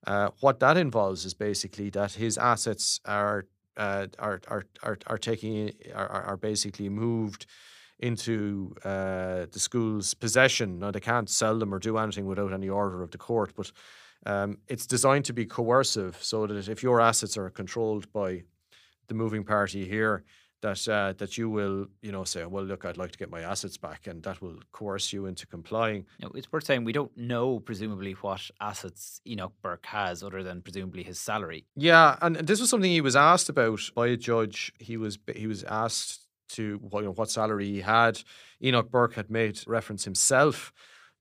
what that involves is basically that his assets are. Uh, are, are, are are taking in, are, are basically moved into uh, the school's possession now they can't sell them or do anything without any order of the court but um, it's designed to be coercive so that if your assets are controlled by the moving party here, that, uh, that you will, you know, say, well, look, I'd like to get my assets back, and that will coerce you into complying. No, it's worth saying we don't know, presumably, what assets Enoch Burke has, other than presumably his salary. Yeah, and, and this was something he was asked about by a judge. He was he was asked to well, you know, what salary he had. Enoch Burke had made reference himself